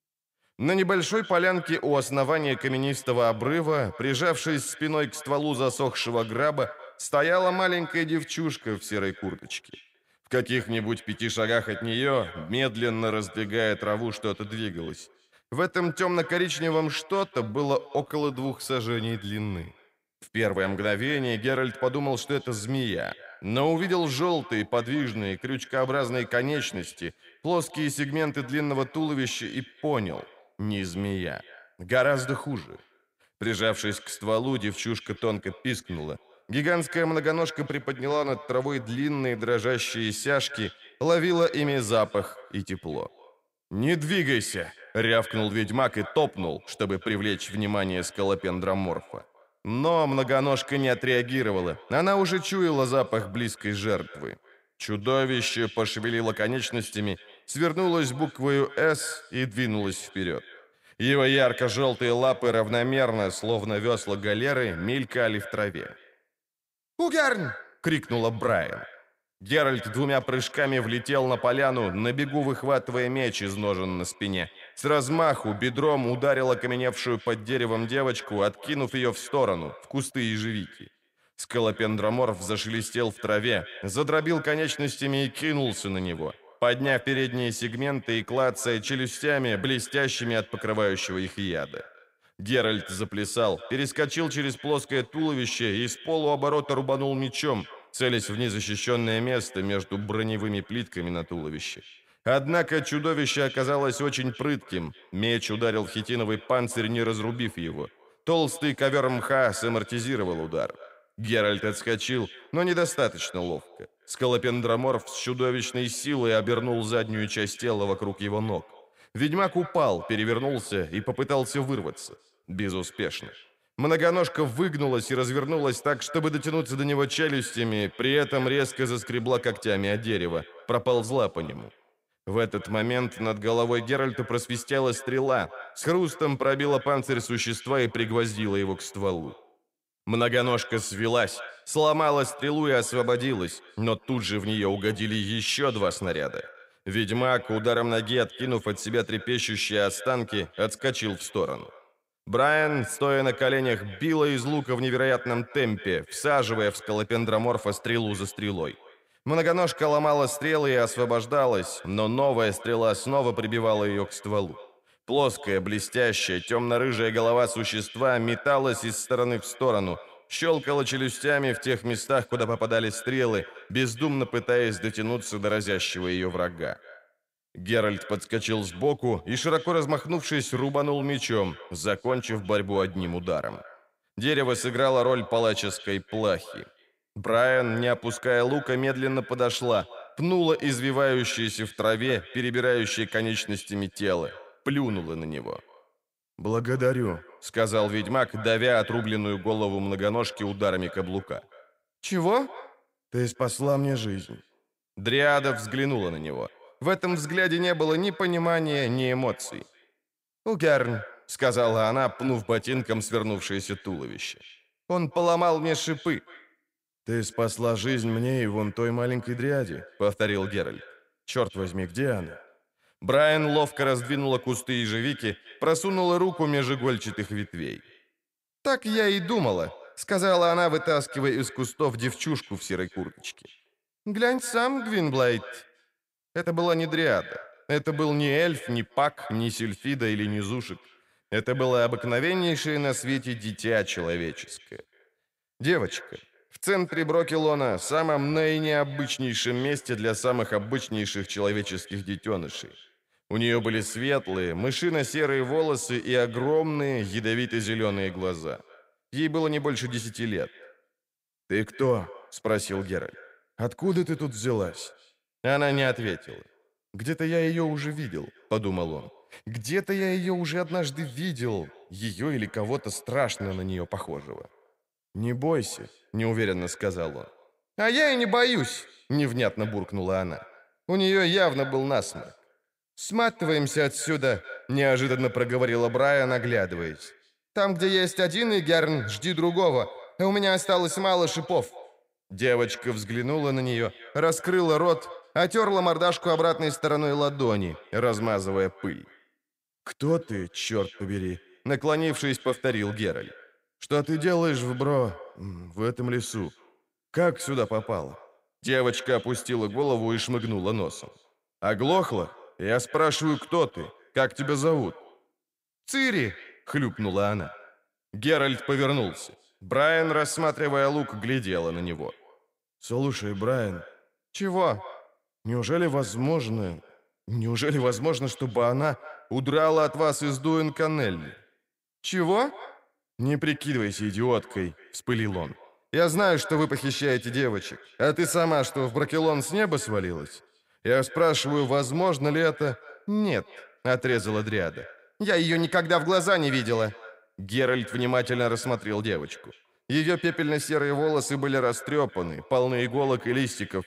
На небольшой полянке у основания каменистого обрыва, прижавшись спиной к стволу засохшего граба, стояла маленькая девчушка в серой курточке. В каких-нибудь пяти шагах от нее, медленно раздвигая траву, что-то двигалось. В этом темно-коричневом что-то было около двух сажений длины. В первое мгновение Геральт подумал, что это змея, но увидел желтые, подвижные, крючкообразные конечности, плоские сегменты длинного туловища и понял — не змея. Гораздо хуже. Прижавшись к стволу, девчушка тонко пискнула — Гигантская многоножка приподняла над травой длинные дрожащие сяжки, ловила ими запах и тепло. «Не двигайся!» — рявкнул ведьмак и топнул, чтобы привлечь внимание скалопендроморфа. Но многоножка не отреагировала. Она уже чуяла запах близкой жертвы. Чудовище пошевелило конечностями, свернулось буквою «С» и двинулось вперед. Его ярко-желтые лапы равномерно, словно весла галеры, мелькали в траве. «Угерн!» — крикнула Брайан. Геральт двумя прыжками влетел на поляну, на бегу выхватывая меч, изножен на спине. С размаху бедром ударил окаменевшую под деревом девочку, откинув ее в сторону, в кусты ежевики. Скалопендроморф зашелестел в траве, задробил конечностями и кинулся на него, подняв передние сегменты и клацая челюстями, блестящими от покрывающего их яда. Геральт заплясал, перескочил через плоское туловище и с полуоборота рубанул мечом, целясь в незащищенное место между броневыми плитками на туловище. Однако чудовище оказалось очень прытким. Меч ударил в хитиновый панцирь, не разрубив его. Толстый ковер мха сэмортизировал удар. Геральт отскочил, но недостаточно ловко. Скалопендроморф с чудовищной силой обернул заднюю часть тела вокруг его ног. Ведьмак упал, перевернулся и попытался вырваться безуспешно. Многоножка выгнулась и развернулась так, чтобы дотянуться до него челюстями, при этом резко заскребла когтями о дерево, проползла по нему. В этот момент над головой Геральта просвистела стрела, с хрустом пробила панцирь существа и пригвоздила его к стволу. Многоножка свелась, сломала стрелу и освободилась, но тут же в нее угодили еще два снаряда. Ведьмак, ударом ноги откинув от себя трепещущие останки, отскочил в сторону. Брайан, стоя на коленях, била из лука в невероятном темпе, всаживая в скалопендроморфа стрелу за стрелой. Многоножка ломала стрелы и освобождалась, но новая стрела снова прибивала ее к стволу. Плоская, блестящая, темно-рыжая голова существа металась из стороны в сторону, щелкала челюстями в тех местах, куда попадали стрелы, бездумно пытаясь дотянуться до разящего ее врага. Геральт подскочил сбоку и, широко размахнувшись, рубанул мечом, закончив борьбу одним ударом. Дерево сыграло роль палаческой плахи. Брайан, не опуская лука, медленно подошла, пнула извивающиеся в траве, перебирающие конечностями тела, плюнула на него. «Благодарю», — сказал ведьмак, давя отрубленную голову многоножки ударами каблука. «Чего?» «Ты спасла мне жизнь». Дриада взглянула на него. В этом взгляде не было ни понимания, ни эмоций. «Угерн», — сказала она, пнув ботинком свернувшееся туловище. «Он поломал мне шипы». «Ты спасла жизнь мне и вон той маленькой дряди», — повторил Геральт. «Черт возьми, где она?» Брайан ловко раздвинула кусты ежевики, просунула руку межигольчатых ветвей. «Так я и думала», — сказала она, вытаскивая из кустов девчушку в серой курточке. «Глянь сам, Гвинблайт». Это была не Дриада. Это был не Эльф, не Пак, не Сильфида или не Зушек. Это было обыкновеннейшее на свете дитя человеческое. Девочка. В центре Брокелона, в самом наинеобычнейшем месте для самых обычнейших человеческих детенышей. У нее были светлые, мышино-серые волосы и огромные, ядовито зеленые глаза. Ей было не больше десяти лет. — Ты кто? — спросил Геральт. — Откуда ты тут взялась? Она не ответила. «Где-то я ее уже видел», — подумал он. «Где-то я ее уже однажды видел, ее или кого-то страшно на нее похожего». «Не бойся», — неуверенно сказал он. «А я и не боюсь», — невнятно буркнула она. У нее явно был насморк. «Сматываемся отсюда», — неожиданно проговорила Брайя, наглядываясь. «Там, где есть один Игерн, жди другого, у меня осталось мало шипов». Девочка взглянула на нее, раскрыла рот, Отерла мордашку обратной стороной ладони, размазывая пыль. «Кто ты, черт побери?» — наклонившись, повторил Геральт. «Что ты делаешь в бро... в этом лесу? Как сюда попало?» Девочка опустила голову и шмыгнула носом. «Оглохла? Я спрашиваю, кто ты? Как тебя зовут?» «Цири!» — хлюпнула она. Геральт повернулся. Брайан, рассматривая лук, глядела на него. «Слушай, Брайан...» «Чего?» «Неужели возможно... Неужели возможно, чтобы она удрала от вас из дуэн Канелли?» «Чего?» «Не прикидывайся идиоткой», — вспылил он. «Я знаю, что вы похищаете девочек. А ты сама, что в бракелон с неба свалилась?» «Я спрашиваю, возможно ли это?» «Нет», — отрезала Дриада. «Я ее никогда в глаза не видела!» Геральт внимательно рассмотрел девочку. Ее пепельно-серые волосы были растрепаны, полны иголок и листиков,